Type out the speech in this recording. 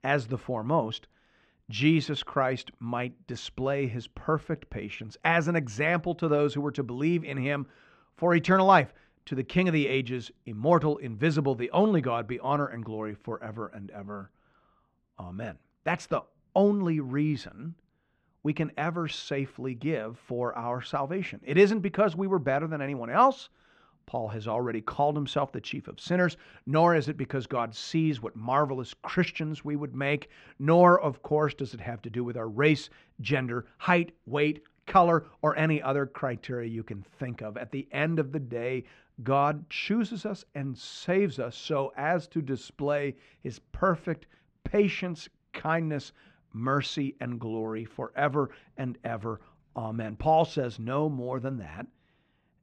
as the foremost, Jesus Christ might display his perfect patience as an example to those who were to believe in him for eternal life. To the King of the ages, immortal, invisible, the only God, be honor and glory forever and ever. Amen. That's the only reason we can ever safely give for our salvation. It isn't because we were better than anyone else. Paul has already called himself the chief of sinners, nor is it because God sees what marvelous Christians we would make, nor, of course, does it have to do with our race, gender, height, weight, color, or any other criteria you can think of. At the end of the day, God chooses us and saves us so as to display his perfect patience, kindness, mercy, and glory forever and ever. Amen. Paul says no more than that.